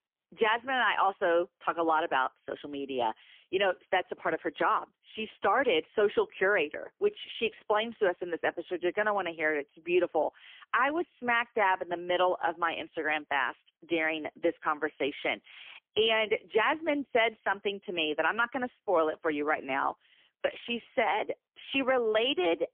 Jasmine and I also talk a lot about social media. You know, that's a part of her job. She started Social Curator, which she explains to us in this episode. You're going to want to hear it. It's beautiful. I was smack dab in the middle of my Instagram fast during this conversation. And Jasmine said something to me that I'm not going to spoil it for you right now, but she said, She related